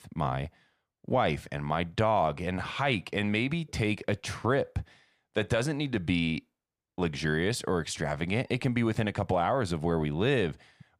my wife and my dog and hike and maybe take a trip that doesn't need to be. Luxurious or extravagant. It can be within a couple hours of where we live,